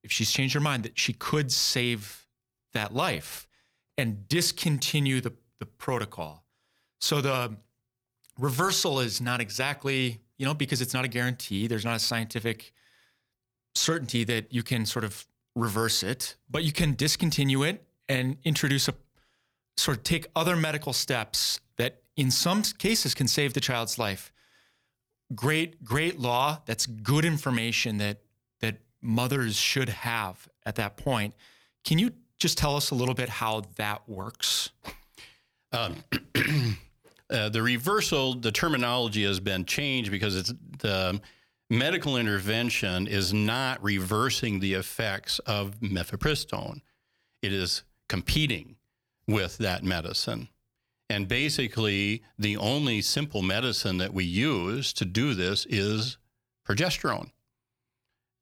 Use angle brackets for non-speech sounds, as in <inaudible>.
if she's changed her mind that she could save that life and discontinue the, the protocol so the reversal is not exactly you know because it's not a guarantee there's not a scientific certainty that you can sort of reverse it but you can discontinue it and introduce a sort of take other medical steps that in some cases can save the child's life great great law that's good information that that mothers should have at that point can you just tell us a little bit how that works. Um, <clears throat> uh, the reversal, the terminology has been changed because it's, the medical intervention is not reversing the effects of mefepristone. It is competing with that medicine. And basically, the only simple medicine that we use to do this is progesterone.